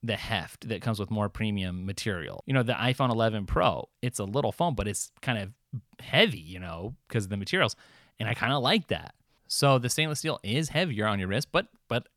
the heft that comes with more premium material you know the iphone 11 pro it's a little phone but it's kind of heavy you know because of the materials and i kind of like that so the stainless steel is heavier on your wrist but but